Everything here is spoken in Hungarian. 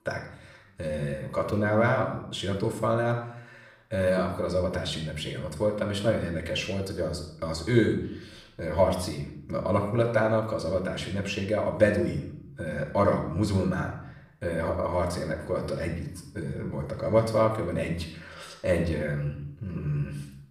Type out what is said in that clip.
katonává a siratófalnál, akkor az avatási ünnepsége ott voltam, és nagyon érdekes volt, hogy az, az ő harci alakulatának az avatási ünnepsége a beduin, arab, muzulmán harci alakulattal együtt voltak avatva, különben egy, egy